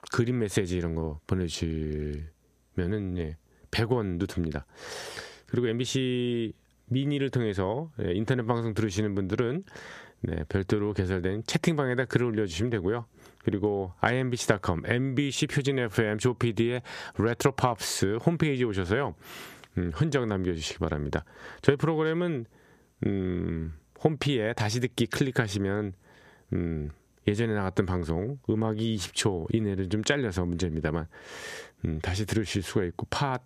그림 메시지 이런 거 보내시면은 주 네, 100원도 듭니다 그리고 MBC 미니를 통해서 인터넷 방송 들으시는 분들은 네, 별도로 개설된 채팅방에다 글을 올려주시면 되고요. 그리고 imbc.com mbc표진fm 조피디의 레트로팝스 홈페이지 오셔서요 음, 흔적 남겨주시기 바랍니다 저희 프로그램은 음, 홈피에 다시 듣기 클릭하시면 음, 예전에 나갔던 방송 음악이 20초 이내를 좀 잘려서 문제입니다만 음, 다시 들으실 수가 있고